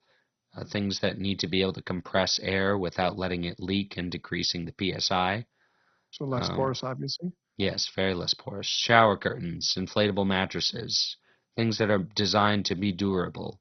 uh, things that need to be able to compress air without letting it leak and decreasing the psi. So less porous, um, obviously. Yes, very less porous. Shower curtains, inflatable mattresses, things that are designed to be durable,